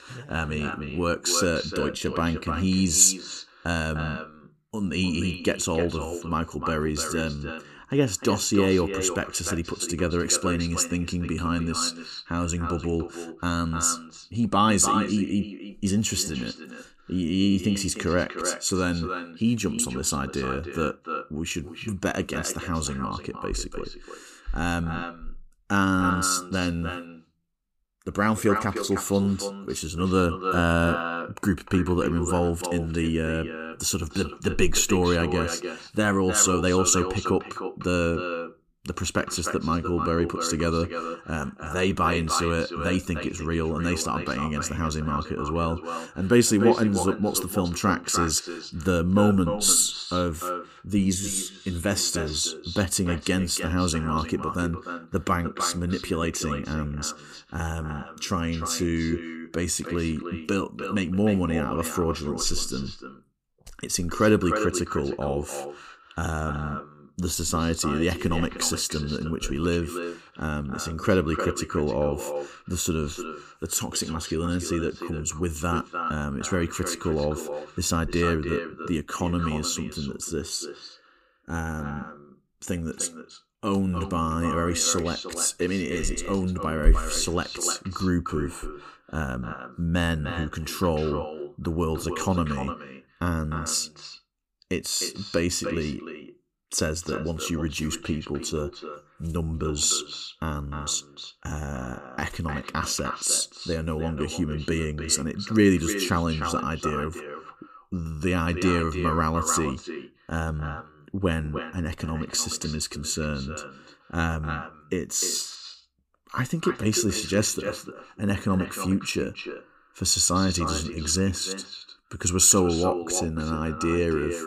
Um, he works at Deutsche Bank, and he's um, he, he gets hold of Michael Berry's, um, I guess, dossier or prospectus that he puts together, explaining his thinking behind this housing bubble, and he buys. He he he's interested in it. He thinks he's correct, so then he jumps on this idea that we should bet against the housing market, basically. Um, and then the Brownfield Capital Fund, which is another uh, group of people that are involved in the uh, the sort of the the big story, I guess. They're also they also pick up the. The prospectus that Michael Berry puts together, um, they buy into it. They think it's real, and they start betting against the housing market as well. And basically, what ends up, what's the film tracks is the moments of these investors betting against the housing market, but then the banks manipulating and um, trying to basically build make more money out of a fraudulent system. It's incredibly critical of. Um, the society, the economic system in which we live. Um, it's incredibly critical of the sort of the toxic masculinity that comes with that. Um, it's very critical of this idea that the economy is something that's this um, thing that's owned by a very select, i mean, it is, it's owned by a very select group of um, men who control the world's economy and it's basically says that once you reduce people to numbers and uh, economic assets, they are no longer human beings, and it really does challenge that idea of the idea of morality um, when an economic system is concerned. Um, it's, I think, it basically suggests that an economic future for society doesn't exist because we're so locked in an idea of